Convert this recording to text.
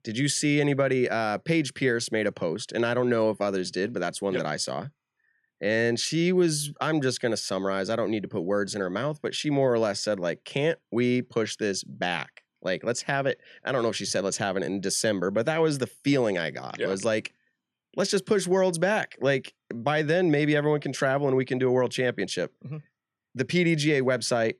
Did you see anybody? Uh, Paige Pierce made a post, and I don't know if others did, but that's one yep. that I saw. And she was—I'm just going to summarize. I don't need to put words in her mouth, but she more or less said, "Like, can't we push this back? Like, let's have it." I don't know if she said, "Let's have it in December," but that was the feeling I got. Yep. It was like, "Let's just push Worlds back." Like. By then, maybe everyone can travel and we can do a world championship. Mm-hmm. The PDGA website,